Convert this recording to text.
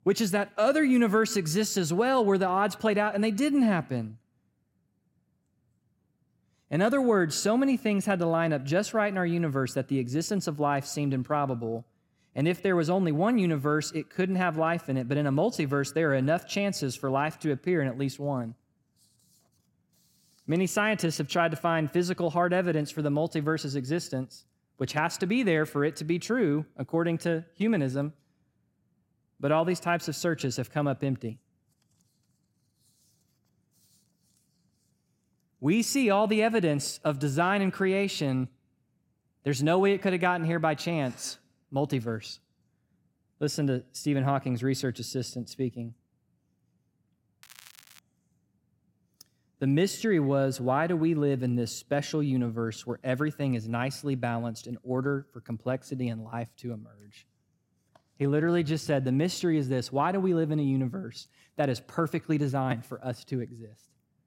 which is that other universe exists as well where the odds played out and they didn't happen. In other words, so many things had to line up just right in our universe that the existence of life seemed improbable, and if there was only one universe, it couldn't have life in it, but in a multiverse there are enough chances for life to appear in at least one. Many scientists have tried to find physical hard evidence for the multiverse's existence, which has to be there for it to be true according to humanism. But all these types of searches have come up empty. We see all the evidence of design and creation. There's no way it could have gotten here by chance. Multiverse. Listen to Stephen Hawking's research assistant speaking. The mystery was why do we live in this special universe where everything is nicely balanced in order for complexity and life to emerge? He literally just said, the mystery is this. Why do we live in a universe that is perfectly designed for us to exist?